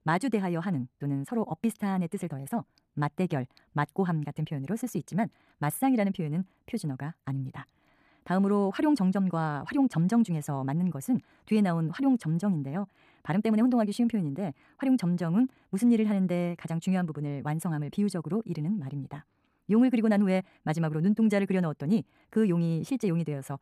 마주대하여 하는 또는 서로 엇비슷한의 뜻을 더해서 맞대결, 맞고함 같은 표현으로 쓸수 있지만 맞상이라는 표현은 표준어가 아닙니다. 다음으로 활용정점과 활용점정 중에서 맞는 것은 뒤에 나온 활용점정인데요. 발음 때문에 혼동하기 쉬운 표현인데 활용점정은 무슨 일을 하는데 가장 중요한 부분을 완성함을 비유적으로 이르는 말입니다. 용을 그리고 난 후에 마지막으로 눈동자를 그려 넣었더니 그 용이 실제 용이 되어서